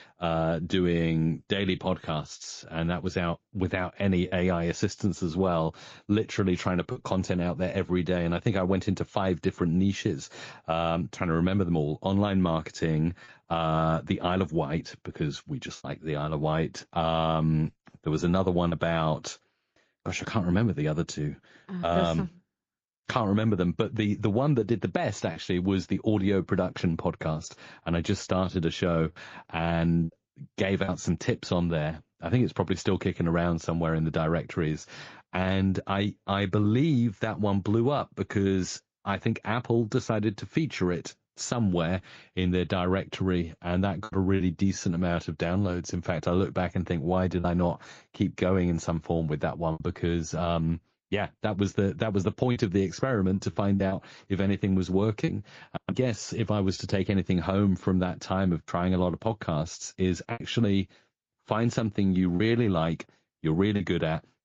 doing daily podcasts, and that was out without any AI assistance as well, literally trying to put content out there every day. And I think I went into five different niches, um, trying to remember them all online marketing, uh, the Isle of Wight, because we just like the Isle of Wight. Um, there was another one about. Gosh, I can't remember the other two. Um, can't remember them, but the, the one that did the best actually was the audio production podcast. And I just started a show and gave out some tips on there. I think it's probably still kicking around somewhere in the directories. And I, I believe that one blew up because I think Apple decided to feature it. Somewhere in their directory, and that got a really decent amount of downloads. In fact, I look back and think, why did I not keep going in some form with that one? because, um, yeah, that was the that was the point of the experiment to find out if anything was working. I guess if I was to take anything home from that time of trying a lot of podcasts is actually find something you really like. You're really good at,